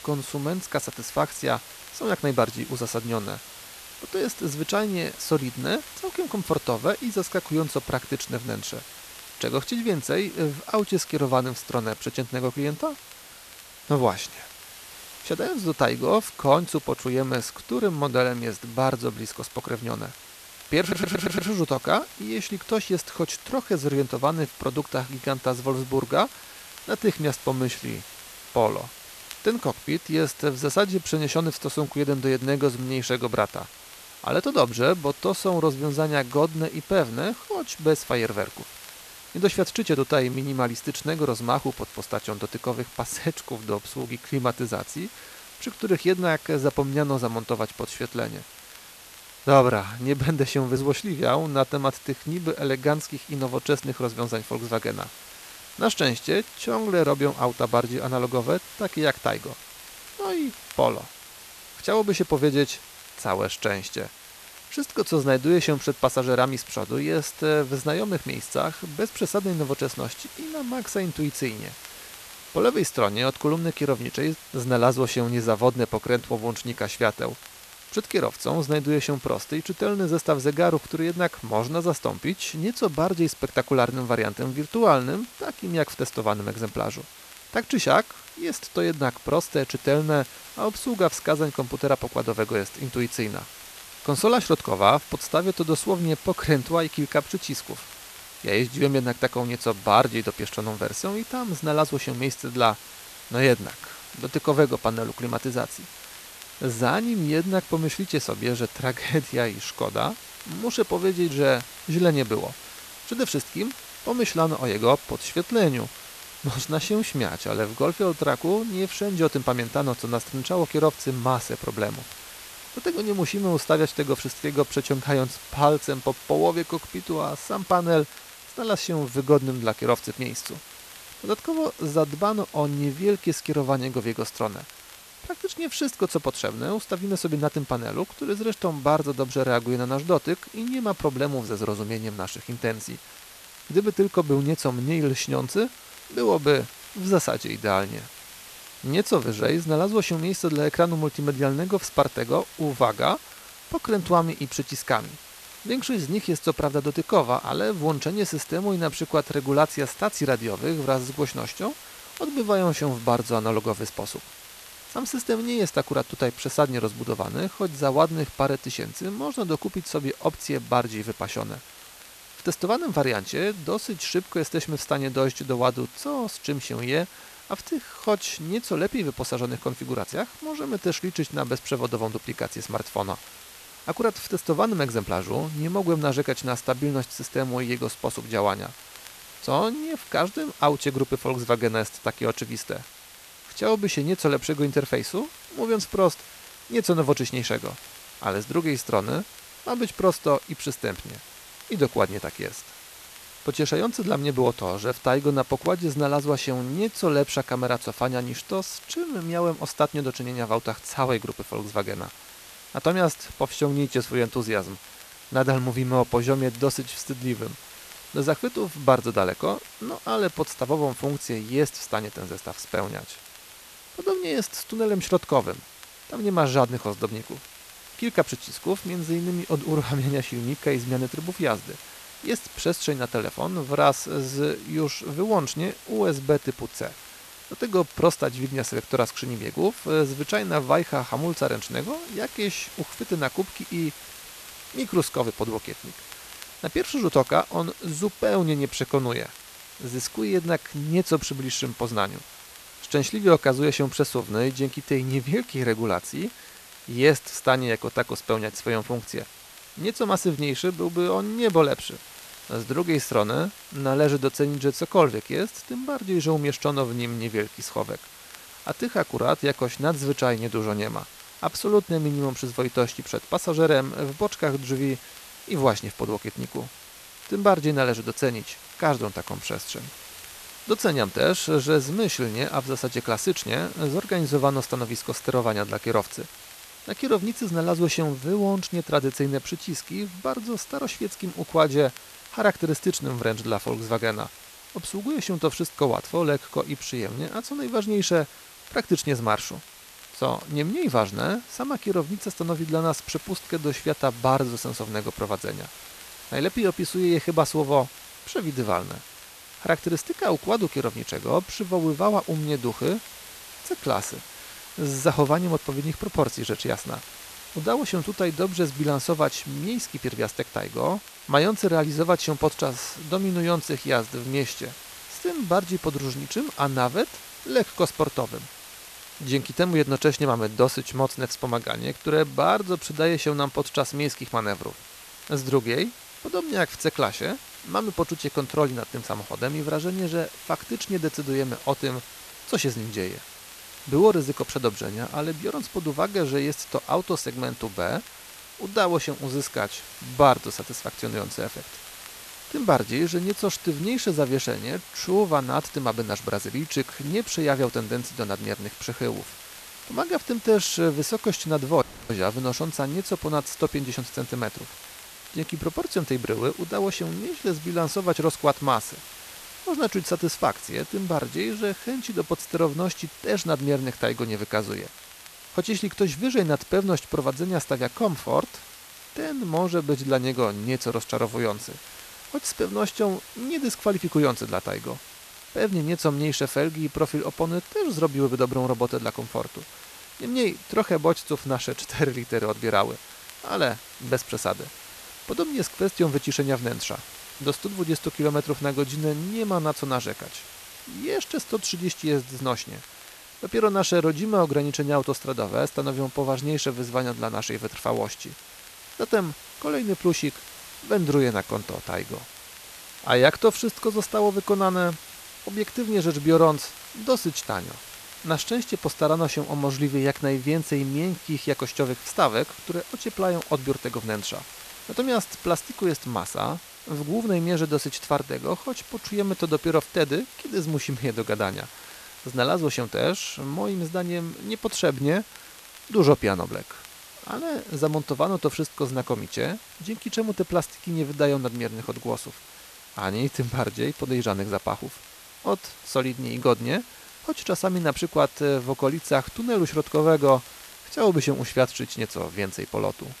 konsumencka satysfakcja są jak najbardziej uzasadnione. Bo to jest zwyczajnie solidne, całkiem komfortowe i zaskakująco praktyczne wnętrze. Czego chcieć więcej w aucie skierowanym w stronę przeciętnego klienta? No właśnie. Wsiadając do Taygo w końcu poczujemy, z którym modelem jest bardzo blisko spokrewnione. Pierwszy rzut oka i jeśli ktoś jest choć trochę zorientowany w produktach giganta z Wolfsburga, natychmiast pomyśli Polo. Ten kokpit jest w zasadzie przeniesiony w stosunku jeden do jednego z mniejszego brata. Ale to dobrze, bo to są rozwiązania godne i pewne, choć bez fajerwerków. Nie doświadczycie tutaj minimalistycznego rozmachu pod postacią dotykowych paseczków do obsługi klimatyzacji, przy których jednak zapomniano zamontować podświetlenie. Dobra, nie będę się wyzłośliwiał na temat tych niby eleganckich i nowoczesnych rozwiązań Volkswagena. Na szczęście ciągle robią auta bardziej analogowe, takie jak Tajgo. No i Polo. Chciałoby się powiedzieć, całe szczęście. Wszystko, co znajduje się przed pasażerami z przodu, jest w znajomych miejscach, bez przesadnej nowoczesności i na maksa intuicyjnie. Po lewej stronie od kolumny kierowniczej znalazło się niezawodne pokrętło włącznika świateł. Przed kierowcą znajduje się prosty i czytelny zestaw zegarów, który jednak można zastąpić nieco bardziej spektakularnym wariantem wirtualnym, takim jak w testowanym egzemplarzu. Tak czy siak, jest to jednak proste, czytelne, a obsługa wskazań komputera pokładowego jest intuicyjna. Konsola środkowa w podstawie to dosłownie pokrętła i kilka przycisków. Ja jeździłem jednak taką nieco bardziej dopieszczoną wersją, i tam znalazło się miejsce dla, no jednak, dotykowego panelu klimatyzacji. Zanim jednak pomyślicie sobie, że tragedia i szkoda, muszę powiedzieć, że źle nie było. Przede wszystkim pomyślano o jego podświetleniu. Można się śmiać, ale w golfie ol' nie wszędzie o tym pamiętano, co nastręczało kierowcy masę problemów. Do tego nie musimy ustawiać tego wszystkiego, przeciągając palcem po połowie kokpitu, a sam panel znalazł się w wygodnym dla kierowcy miejscu. Dodatkowo zadbano o niewielkie skierowanie go w jego stronę. Praktycznie wszystko, co potrzebne, ustawimy sobie na tym panelu, który zresztą bardzo dobrze reaguje na nasz dotyk i nie ma problemów ze zrozumieniem naszych intencji. Gdyby tylko był nieco mniej lśniący, byłoby w zasadzie idealnie. Nieco wyżej znalazło się miejsce dla ekranu multimedialnego wspartego, uwaga, pokrętłami i przyciskami. Większość z nich jest, co prawda, dotykowa, ale włączenie systemu i na przykład regulacja stacji radiowych wraz z głośnością odbywają się w bardzo analogowy sposób. Sam system nie jest akurat tutaj przesadnie rozbudowany, choć za ładnych parę tysięcy można dokupić sobie opcje bardziej wypasione. W testowanym wariancie dosyć szybko jesteśmy w stanie dojść do ładu, co z czym się je, a w tych choć nieco lepiej wyposażonych konfiguracjach możemy też liczyć na bezprzewodową duplikację smartfona. Akurat w testowanym egzemplarzu nie mogłem narzekać na stabilność systemu i jego sposób działania, co nie w każdym aucie grupy Volkswagena jest takie oczywiste. Chciałoby się nieco lepszego interfejsu, mówiąc wprost nieco nowocześniejszego, ale z drugiej strony ma być prosto i przystępnie. I dokładnie tak jest. Pocieszające dla mnie było to, że w TAIGO na pokładzie znalazła się nieco lepsza kamera cofania niż to, z czym miałem ostatnio do czynienia w autach całej grupy Volkswagena. Natomiast powściągnijcie swój entuzjazm. Nadal mówimy o poziomie dosyć wstydliwym. Do zachwytów bardzo daleko, no ale podstawową funkcję jest w stanie ten zestaw spełniać. Podobnie jest z tunelem środkowym. Tam nie ma żadnych ozdobników. Kilka przycisków, m.in. od uruchamiania silnika i zmiany trybów jazdy. Jest przestrzeń na telefon wraz z już wyłącznie USB typu C. Do tego prosta dźwignia selektora skrzyni biegów, zwyczajna wajcha hamulca ręcznego, jakieś uchwyty na kubki i mikroskowy podłokietnik. Na pierwszy rzut oka on zupełnie nie przekonuje. Zyskuje jednak nieco przy bliższym poznaniu. Szczęśliwie okazuje się przesuwny dzięki tej niewielkiej regulacji jest w stanie jako tako spełniać swoją funkcję. Nieco masywniejszy byłby on niebo lepszy. Z drugiej strony należy docenić, że cokolwiek jest, tym bardziej, że umieszczono w nim niewielki schowek. A tych akurat jakoś nadzwyczajnie dużo nie ma. Absolutne minimum przyzwoitości przed pasażerem, w boczkach drzwi i właśnie w podłokietniku. Tym bardziej należy docenić każdą taką przestrzeń. Doceniam też, że zmyślnie, a w zasadzie klasycznie, zorganizowano stanowisko sterowania dla kierowcy. Na kierownicy znalazły się wyłącznie tradycyjne przyciski w bardzo staroświeckim układzie charakterystycznym wręcz dla Volkswagena. Obsługuje się to wszystko łatwo, lekko i przyjemnie, a co najważniejsze, praktycznie z marszu. Co nie mniej ważne, sama kierownica stanowi dla nas przepustkę do świata bardzo sensownego prowadzenia. Najlepiej opisuje je chyba słowo przewidywalne. Charakterystyka układu kierowniczego przywoływała u mnie duchy C-klasy, z zachowaniem odpowiednich proporcji rzecz jasna. Udało się tutaj dobrze zbilansować miejski pierwiastek Taygo, mający realizować się podczas dominujących jazd w mieście, z tym bardziej podróżniczym, a nawet lekko sportowym. Dzięki temu jednocześnie mamy dosyć mocne wspomaganie, które bardzo przydaje się nam podczas miejskich manewrów. Z drugiej, podobnie jak w C-klasie, Mamy poczucie kontroli nad tym samochodem i wrażenie, że faktycznie decydujemy o tym, co się z nim dzieje. Było ryzyko przedobrzenia, ale biorąc pod uwagę, że jest to auto segmentu B, udało się uzyskać bardzo satysfakcjonujący efekt. Tym bardziej, że nieco sztywniejsze zawieszenie czuwa nad tym, aby nasz Brazylijczyk nie przejawiał tendencji do nadmiernych przychyłów. Pomaga w tym też wysokość nadwozia wynosząca nieco ponad 150 cm. Dzięki proporcjom tej bryły udało się nieźle zbilansować rozkład masy. Można czuć satysfakcję, tym bardziej, że chęci do podsterowności też nadmiernych tajgo nie wykazuje. Choć jeśli ktoś wyżej nad pewność prowadzenia stawia komfort, ten może być dla niego nieco rozczarowujący, choć z pewnością niedyskwalifikujący dla tajgo. Pewnie nieco mniejsze felgi i profil opony też zrobiłyby dobrą robotę dla komfortu. Niemniej trochę bodźców nasze cztery litery odbierały, ale bez przesady. Podobnie z kwestią wyciszenia wnętrza. Do 120 km na godzinę nie ma na co narzekać. Jeszcze 130 jest znośnie. Dopiero nasze rodzime ograniczenia autostradowe stanowią poważniejsze wyzwania dla naszej wytrwałości. Zatem kolejny plusik wędruje na konto TAIGO. A jak to wszystko zostało wykonane? Obiektywnie rzecz biorąc, dosyć tanio. Na szczęście postarano się o możliwie jak najwięcej miękkich jakościowych wstawek, które ocieplają odbiór tego wnętrza. Natomiast plastiku jest masa w głównej mierze dosyć twardego, choć poczujemy to dopiero wtedy, kiedy zmusimy je do gadania. Znalazło się też, moim zdaniem, niepotrzebnie dużo pianoblek. Ale zamontowano to wszystko znakomicie, dzięki czemu te plastiki nie wydają nadmiernych odgłosów, ani tym bardziej podejrzanych zapachów. Od solidnie i godnie, choć czasami na przykład w okolicach tunelu środkowego chciałoby się uświadczyć nieco więcej polotu.